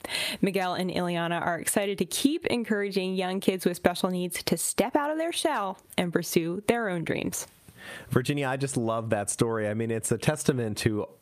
Miguel and Ileana are excited to keep encouraging young kids with special needs to step out of their shell and pursue their own dreams. Virginia, I just love that story. I mean, it's a testament to